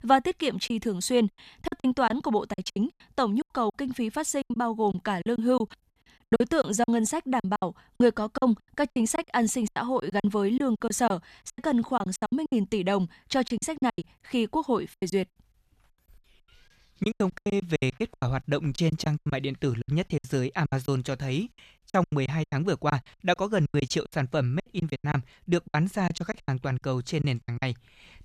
và tiết kiệm chi thường xuyên. Theo tính toán của Bộ Tài chính, tổng nhu cầu kinh phí phát sinh bao gồm cả lương hưu Đối tượng do ngân sách đảm bảo, người có công, các chính sách an sinh xã hội gắn với lương cơ sở sẽ cần khoảng 60.000 tỷ đồng cho chính sách này khi Quốc hội phê duyệt. Những thống kê về kết quả hoạt động trên trang thương mại điện tử lớn nhất thế giới Amazon cho thấy trong 12 tháng vừa qua, đã có gần 10 triệu sản phẩm Made in Việt Nam được bán ra cho khách hàng toàn cầu trên nền tảng này.